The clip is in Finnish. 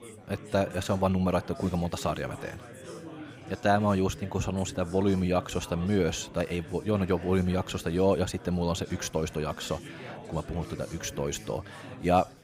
että se on vain numero, että kuinka monta sarjaa mä teen. Ja tämä on just niin kuin sanon, sitä volyymijaksosta myös, tai ei, vo, joo, no jo no joo, volyymijaksosta joo, ja sitten mulla on se jakso, kun mä puhun tätä yksitoistoa. Ja